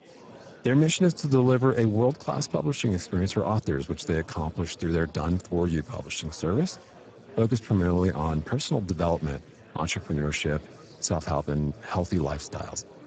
Their mission is to deliver a world class publishing experience for authors, which they accomplish through their Done For You publishing service, focused primarily on personal development, entrepreneurship, self help, and healthy lifestyles.